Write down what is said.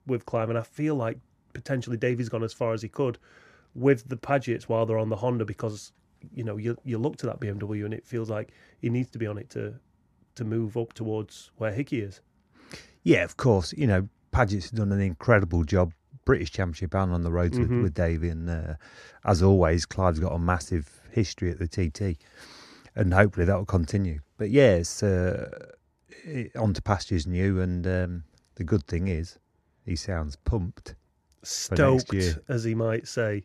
with Climb. And I feel like potentially Davy's gone as far as he could with the Pagets while they're on the Honda because you know, you you look to that BMW and it feels like he needs to be on it to, to move up towards where Hickey is. Yeah, of course. You know, Padgett's done an incredible job, British Championship and on the roads mm-hmm. with, with Davey. And uh, as always, Clive's got a massive history at the TT. And hopefully that will continue. But yes, uh, on to pastures new. And um, the good thing is, he sounds pumped. Stoked, year. as he might say.